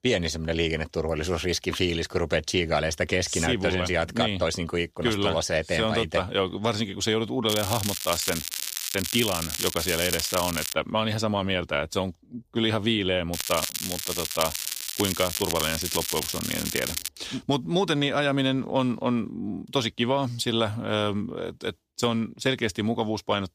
pieni semmoinen liikenneturvallisuusriski fiilis, kun rupeat siigailemaan sitä keskinäyttöisen sijaan, että katsoisi niin. niin ikkunasta eteenpäin. se on totta. Jo, Varsinkin, kun se joudut uudelleen hahmottaa sen, sen tilan, joka siellä edessä on. Että mä oon ihan samaa mieltä, että se on kyllä ihan viileä, mutta, mutta tota, kuinka turvallinen sitten loppujen on, niin en tiedä. Mutta muuten niin ajaminen on, on tosi kivaa sillä, että se on selkeästi